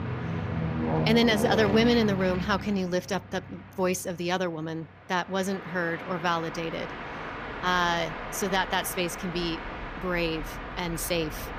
And then, as other women in the room, how can you lift up the voice of the other woman that wasn't heard or validated uh, so that that space can be brave and safe